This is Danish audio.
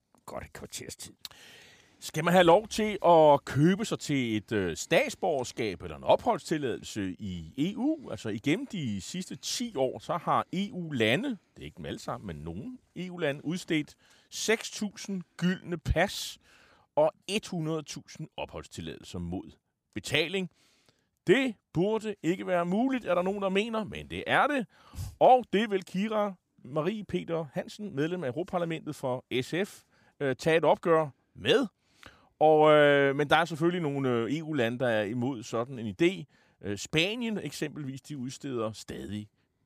godt kvarterstid. Skal man have lov til at købe sig til et statsborgerskab eller en opholdstilladelse i EU, altså igennem de sidste 10 år, så har EU-lande, det er ikke alle sammen, men nogle EU-lande udstedt 6.000 gyldne pas og 100.000 opholdstilladelser mod betaling. Det burde ikke være muligt, er der nogen, der mener, men det er det. Og det vil Kira Marie-Peter Hansen, medlem af Europaparlamentet for SF, tage et opgør med. Og, øh, men der er selvfølgelig nogle EU-lande, der er imod sådan en idé. Øh, Spanien eksempelvis, de udsteder stadig